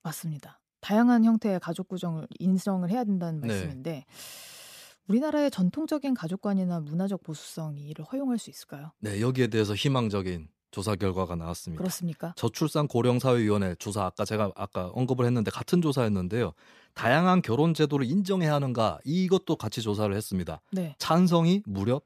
맞습니다. 다양한 형태의 가족 구성을 인정을 해야 된다는 네. 말씀인데 우리나라의 전통적인 가족관이나 문화적 보수성이 이를 허용할 수 있을까요? 네, 여기에 대해서 희망적인. 조사 결과가 나왔습니다. 그렇습니까? 저출산 고령사회 위원회 조사 아까 제가 아까 언급을 했는데 같은 조사였는데요. 다양한 결혼 제도를 인정해야 하는가 이것도 같이 조사를 했습니다. 네. 찬성이 무려